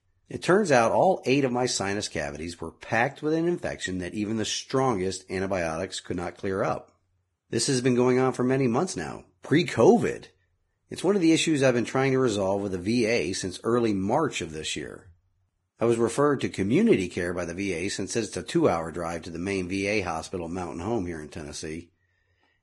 It turns out all eight of my sinus cavities were packed with an infection that even the strongest antibiotics could not clear up. This has been going on for many months now, pre COVID. It's one of the issues I've been trying to resolve with the VA since early March of this year. I was referred to community care by the VA since it's a two hour drive to the main VA hospital, Mountain Home, here in Tennessee.